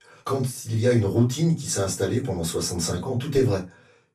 quand il y a une routine qui s'est installée pendant 65 ans, tout est vrai.